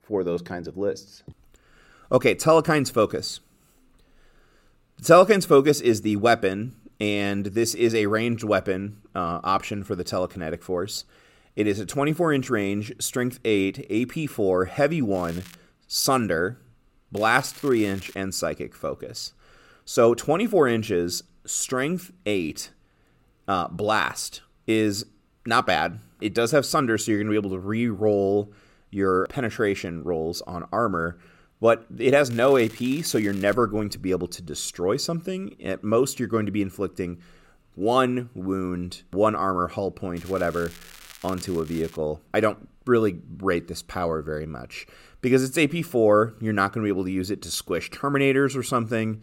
for those kinds of lists. Okay, Telekines Focus. Telekines Focus is the weapon, and this is a ranged weapon uh, option for the Telekinetic Force. It is a 24 inch range, Strength 8, AP 4, Heavy 1, Sunder, Blast 3 inch, and Psychic Focus. So, 24 inches, Strength 8, uh, Blast is not bad. It does have Sunder, so you're going to be able to re roll your penetration rolls on armor, but it has no AP, so you're never going to be able to destroy something. At most, you're going to be inflicting one wound, one armor, hull point, whatever, onto a vehicle. I don't really rate this power very much. Because it's AP4, you're not going to be able to use it to squish Terminators or something